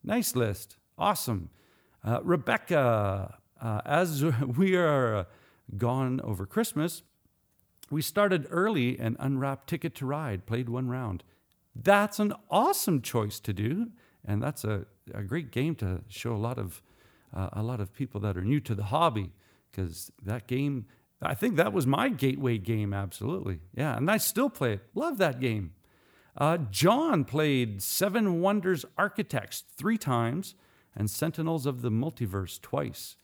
nice list. Awesome. Uh, Rebecca, uh, as we are gone over Christmas, we started early and unwrapped ticket to ride, played one round. That's an awesome choice to do, and that's a, a great game to show a lot of, uh, a lot of people that are new to the hobby because that game, i think that was my gateway game, absolutely. yeah, and i still play it. love that game. Uh, john played seven wonders architects three times and sentinels of the multiverse twice.